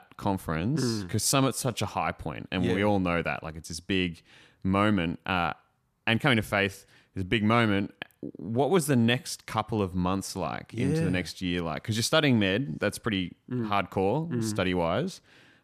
conference, because mm. summit's such a high point, and yeah. we all know that, like it's this big moment. Uh, and coming to faith is a big moment what was the next couple of months like yeah. into the next year like because you're studying med that's pretty mm. hardcore mm. study wise